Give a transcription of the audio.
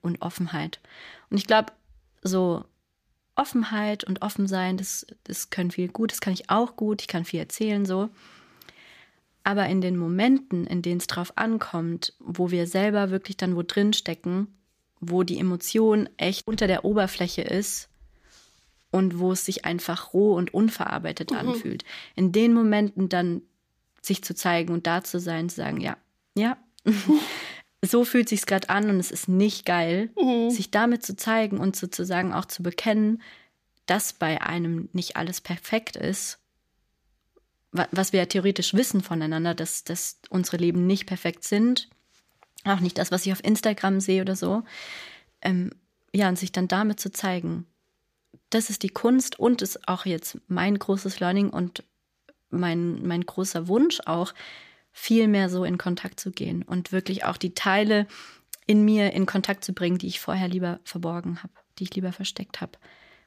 und Offenheit. Und ich glaube, so. Offenheit und offen sein, das, das können viel gut, das kann ich auch gut, ich kann viel erzählen, so. Aber in den Momenten, in denen es drauf ankommt, wo wir selber wirklich dann wo drin stecken, wo die Emotion echt unter der Oberfläche ist und wo es sich einfach roh und unverarbeitet mhm. anfühlt, in den Momenten dann sich zu zeigen und da zu sein, zu sagen, ja, ja. So fühlt sich's gerade an und es ist nicht geil, mhm. sich damit zu zeigen und sozusagen auch zu bekennen, dass bei einem nicht alles perfekt ist, was wir ja theoretisch wissen voneinander, dass dass unsere Leben nicht perfekt sind, auch nicht das, was ich auf Instagram sehe oder so. Ähm, ja, und sich dann damit zu zeigen, das ist die Kunst und ist auch jetzt mein großes Learning und mein mein großer Wunsch auch viel mehr so in Kontakt zu gehen und wirklich auch die Teile in mir in Kontakt zu bringen, die ich vorher lieber verborgen habe, die ich lieber versteckt habe.